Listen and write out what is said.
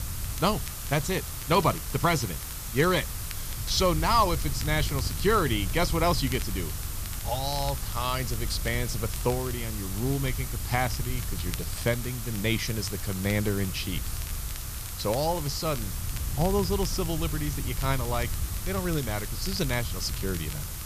No, that's it. Nobody. The president. You're it. So now, if it's national security, guess what else you get to do? All kinds of expansive authority on your rulemaking capacity because you're defending the nation as the commander in chief. So, all of a sudden, all those little civil liberties that you kind of like, they don't really matter because this is a national security event.